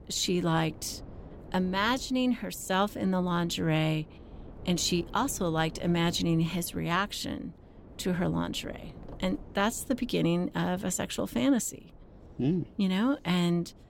she liked imagining herself in the lingerie and she also liked imagining his reaction to her lingerie. And that's the beginning of a sexual fantasy. Mm. You know, and